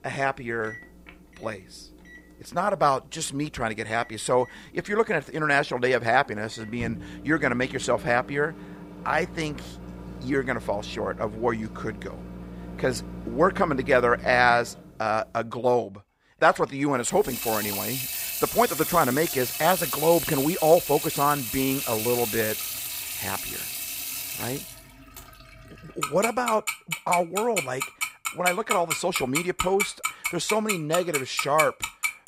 a happier place. It's not about just me trying to get happy. So, if you're looking at the International Day of Happiness as being you're going to make yourself happier, I think you're going to fall short of where you could go. Because we're coming together as a, a globe. That's what the UN is hoping for, anyway. The point that they're trying to make is as a globe, can we all focus on being a little bit happier, right? What about our world? Like, when I look at all the social media posts, there's so many negative, sharp,